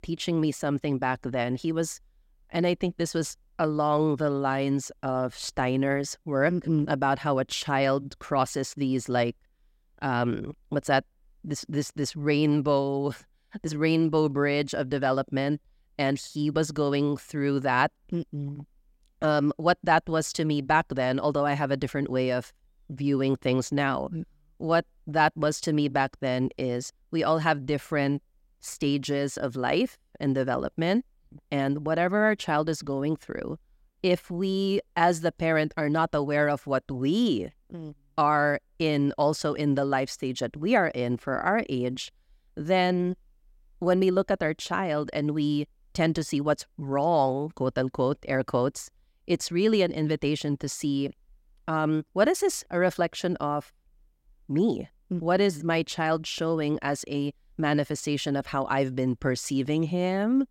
teaching me something back then. He was, and I think this was along the lines of Steiner's work mm-hmm. about how a child crosses these like, um what's that this, this this rainbow this rainbow bridge of development, and he was going through that Mm-mm. um what that was to me back then, although I have a different way of viewing things now what that was to me back then is we all have different stages of life and development, and whatever our child is going through, if we as the parent are not aware of what we. Mm-hmm are in also in the life stage that we are in for our age then when we look at our child and we tend to see what's wrong quote unquote air quotes it's really an invitation to see um, what is this a reflection of me mm-hmm. what is my child showing as a manifestation of how i've been perceiving him